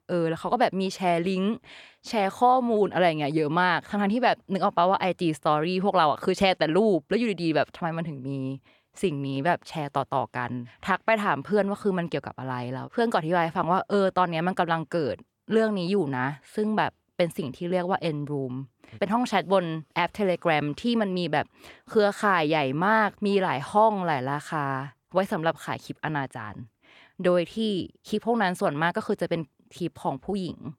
ล้วเขาก็แบบมีแชร์ลิงก์แชร์ข้อมูลอะไรเงี้ยเยอะมากทั้งๆที่แบบนึกเอาปปว่าไอจีสตอรพวกเราอะคือแชร์แต่รูปแล้วอยู่ดีๆแบบทำไมมันถึงมีสิ่งนี้แบบแชร์ต่อๆกันทักไปถามเพื่อนว่าคือมันเกี่ยวกับอะไรแล้วเพื่อนกอนที่ไวฟังว่าเออตอนเนี้ยมันกําลังเกิดเรื่องนี้อยู่นะซึ่งแบบเป็นสิ่งที่เรียกว่า e n d room เป็นห้องแชทบนแอป Telegram ที่มันมีแบบเครือข่ายใหญ่มากมีหลายห้องหลายราคาไว้สำหรับขายคลิปอนาจารโดยที่คลิปพวกนั้นส่วนมากก็คือจะเป็นคลิปของผู้หญิง